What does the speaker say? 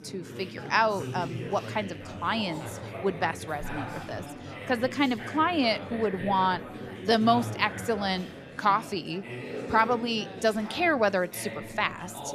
to figure out um, what kinds of clients would best resonate with this. Because the kind of client who would want the most excellent coffee probably doesn't care whether it's super fast,